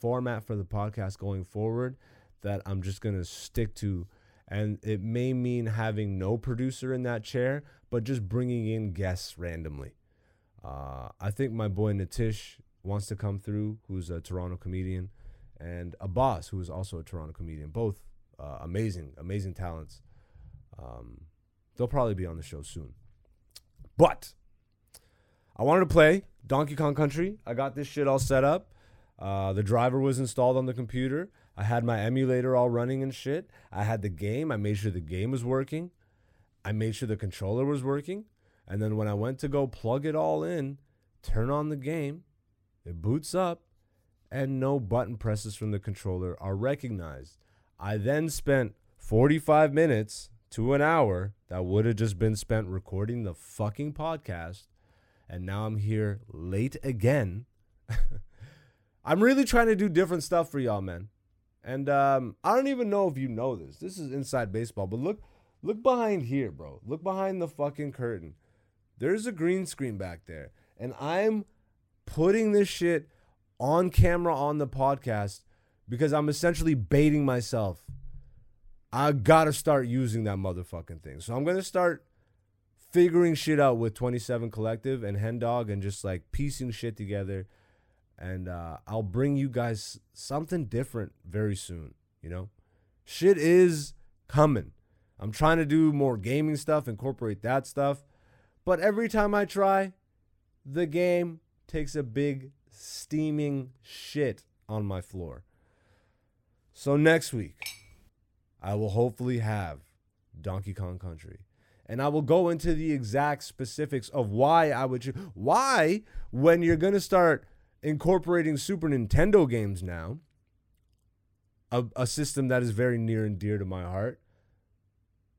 for the podcast going forward. That I'm just gonna stick to. And it may mean having no producer in that chair, but just bringing in guests randomly. Uh, I think my boy Natish wants to come through, who's a Toronto comedian, and Abbas, who is also a Toronto comedian. Both uh, amazing, amazing talents. Um, they'll probably be on the show soon. But I wanted to play Donkey Kong Country. I got this shit all set up, uh, the driver was installed on the computer. I had my emulator all running and shit. I had the game. I made sure the game was working. I made sure the controller was working. And then when I went to go plug it all in, turn on the game, it boots up and no button presses from the controller are recognized. I then spent 45 minutes to an hour that would have just been spent recording the fucking podcast. And now I'm here late again. I'm really trying to do different stuff for y'all, man and um, i don't even know if you know this this is inside baseball but look look behind here bro look behind the fucking curtain there's a green screen back there and i'm putting this shit on camera on the podcast because i'm essentially baiting myself i gotta start using that motherfucking thing so i'm gonna start figuring shit out with 27 collective and hendog and just like piecing shit together and uh, i'll bring you guys something different very soon you know shit is coming i'm trying to do more gaming stuff incorporate that stuff but every time i try the game takes a big steaming shit on my floor so next week i will hopefully have donkey kong country and i will go into the exact specifics of why i would cho- why when you're gonna start incorporating super nintendo games now a, a system that is very near and dear to my heart